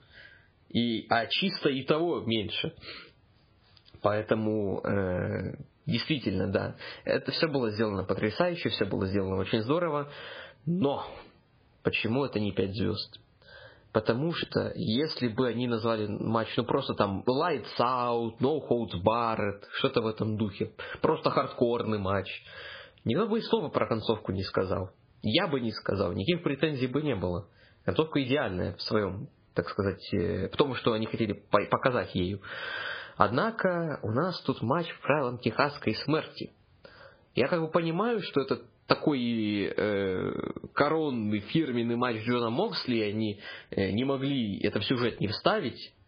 И, а чисто и того меньше. Поэтому, э, действительно, да, это все было сделано потрясающе, все было сделано очень здорово. Но почему это не пять звезд? Потому что, если бы они назвали матч, ну, просто там, lights out, no holds barred, что-то в этом духе. Просто хардкорный матч. Никто бы и слова про концовку не сказал. Я бы не сказал, никаких претензий бы не было. Готовка идеальная в своем, так сказать, в том, что они хотели по- показать ею. Однако у нас тут матч по правилам техасской смерти. Я как бы понимаю, что это такой э, коронный фирменный матч Джона Моксли, они не могли это в сюжет не вставить,